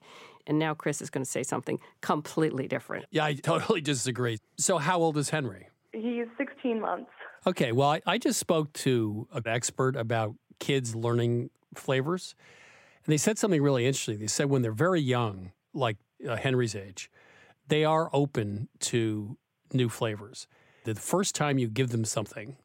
and now chris is going to say something completely different yeah i totally disagree so how old is henry he's 16 months okay well i, I just spoke to an expert about kids learning flavors and they said something really interesting they said when they're very young like uh, henry's age they are open to new flavors the first time you give them something